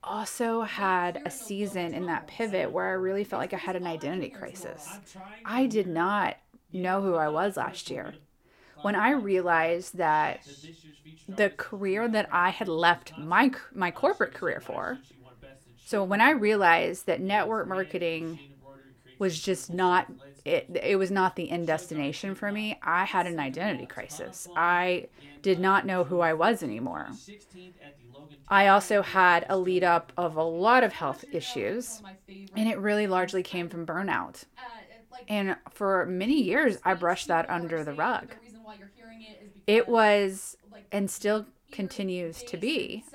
also had a season in that pivot where I really felt like I had an identity crisis. I did not know who i was last year when i realized that the career that i had left my, my corporate career for so when i realized that network marketing was just not it, it was not the end destination for me i had an identity crisis i did not know who i was anymore i also had a lead up of a lot of health issues and it really largely came from burnout and for many years, I brushed that under the rug. It was and still continues to be